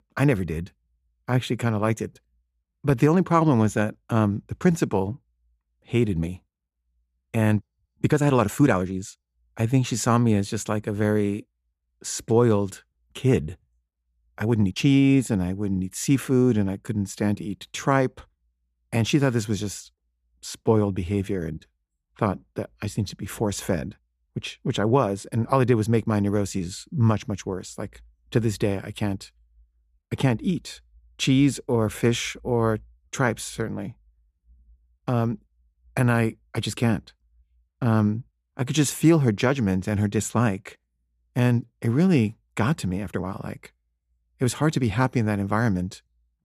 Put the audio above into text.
I never did. I actually kind of liked it. But the only problem was that um, the principal, hated me and because i had a lot of food allergies i think she saw me as just like a very spoiled kid i wouldn't eat cheese and i wouldn't eat seafood and i couldn't stand to eat tripe and she thought this was just spoiled behavior and thought that i seemed to be force fed which which i was and all I did was make my neuroses much much worse like to this day i can't i can't eat cheese or fish or tripe certainly um, and I, I just can't. Um, I could just feel her judgment and her dislike, and it really got to me. After a while, like it was hard to be happy in that environment